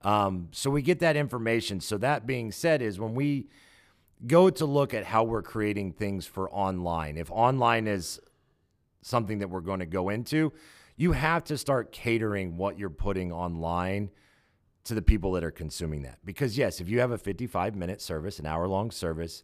Um, so we get that information. So that being said, is when we go to look at how we're creating things for online. If online is something that we're going to go into, you have to start catering what you're putting online to the people that are consuming that. Because yes, if you have a 55 minute service, an hour long service,